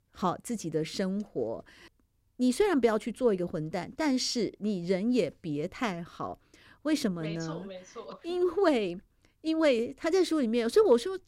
好自己的生活。你虽然不要去做一个混蛋，但是你人也别太好。为什么呢？因为因为他在书里面，所以我说